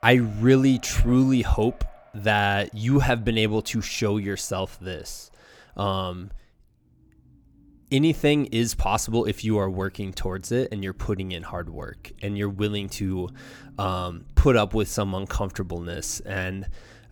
I really truly hope that you have been able to show yourself this. Um Anything is possible if you are working towards it, and you're putting in hard work, and you're willing to um, put up with some uncomfortableness, and